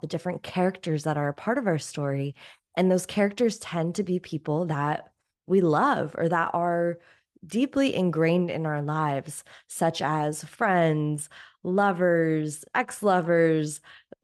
the different characters that are a part of our story. And those characters tend to be people that we love, or that are deeply ingrained in our lives, such as friends, lovers, ex-lovers,